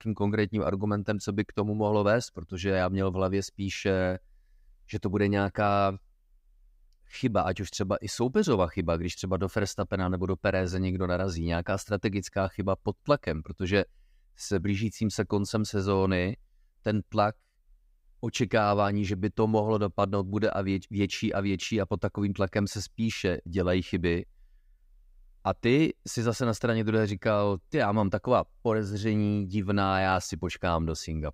konkrétním argumentem, co by k tomu mohlo vést, protože já měl v hlavě spíše, že to bude nějaká chyba, ať už třeba i soupeřová chyba, když třeba do Verstappena nebo do Pereze někdo narazí, nějaká strategická chyba pod tlakem, protože se blížícím se koncem sezóny ten tlak očekávání, že by to mohlo dopadnout, bude a větší a větší a pod takovým tlakem se spíše dělají chyby. A ty si zase na straně druhé říkal, ty já mám taková podezření divná, já si počkám do